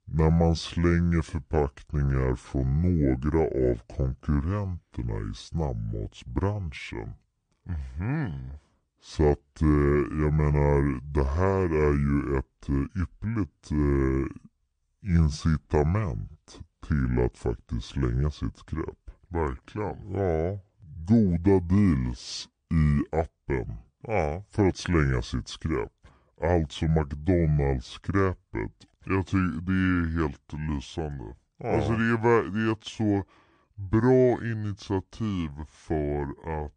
när man slänger förpackningar från några av konkurrenterna i snabbmatsbranschen. Mm-hmm. Så att jag menar, det här är ju ett ypperligt incitament till att faktiskt slänga sitt skräp. Verkligen. ja. Goda deals i appen ja. för att slänga sitt skräp. Alltså McDonald's-skräpet. Jag tycker det är helt lysande. Ja. Alltså det är ett så bra initiativ för